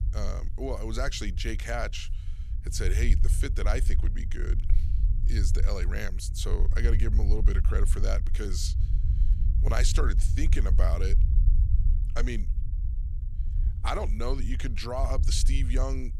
Um, well, it was actually Jake Hatch had said, "Hey, the fit that I think would be good is the LA Rams." And so I got to give him a little bit of credit for that because when I started thinking about it, I mean. I don't know that you could draw up the Steve Young